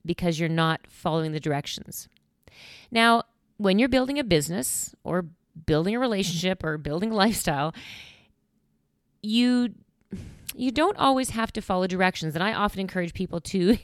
because you're not following the directions. Now, when you're building a business or building a relationship or building a lifestyle, you you don't always have to follow directions and i often encourage people to